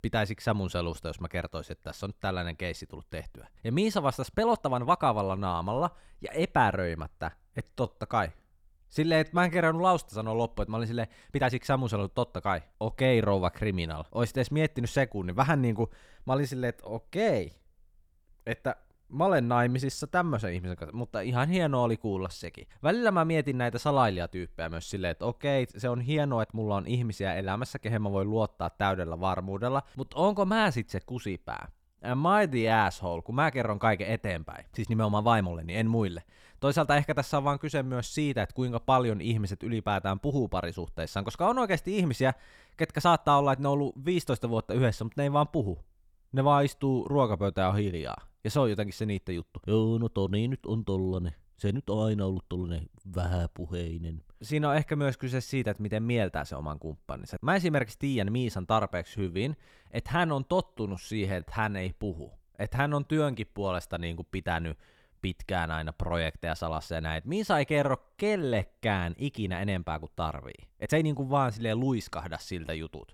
pitäisikö sä mun selusta, jos mä kertoisin, että tässä on nyt tällainen keissi tullut tehtyä. Ja Miisa vastasi pelottavan vakavalla naamalla ja epäröimättä, että totta kai, Silleen, että mä en lausta sanoa loppu, että mä olin silleen, pitäisik Samu sanoa, totta kai, okei, rouva kriminal. Oisit edes miettinyt sekunnin. Vähän niinku mä olin silleen, että okei, että mä olen naimisissa tämmöisen ihmisen kanssa, mutta ihan hienoa oli kuulla sekin. Välillä mä mietin näitä salailijatyyppejä myös silleen, että okei, se on hienoa, että mulla on ihmisiä elämässä, kehen mä voin luottaa täydellä varmuudella, mutta onko mä sitten se kusipää? Am I the asshole, kun mä kerron kaiken eteenpäin, siis nimenomaan vaimolleni, en muille. Toisaalta ehkä tässä on vaan kyse myös siitä, että kuinka paljon ihmiset ylipäätään puhuu parisuhteissaan, koska on oikeasti ihmisiä, ketkä saattaa olla, että ne on ollut 15 vuotta yhdessä, mutta ne ei vaan puhu. Ne vaan istuu ruokapöytään hiljaa. Ja se on jotenkin se niitä juttu. Joo, no to- niin nyt on tollanen. Se nyt on aina ollut tullut vähäpuheinen. Siinä on ehkä myös kyse siitä, että miten mieltää se oman kumppaninsa. Mä esimerkiksi tiian Miisan tarpeeksi hyvin, että hän on tottunut siihen, että hän ei puhu. Että hän on työnkin puolesta niin kuin pitänyt pitkään aina projekteja salassa ja näin. Että Miisa ei kerro kellekään ikinä enempää kuin tarvii. Että se ei niin kuin vaan silleen luiskahda siltä jutut.